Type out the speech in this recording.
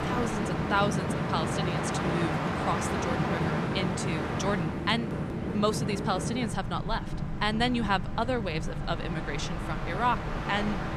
and thousands of palestinians to move across the jordan river into jordan and most of these palestinians have not left and then you have other waves of, of immigration from iraq and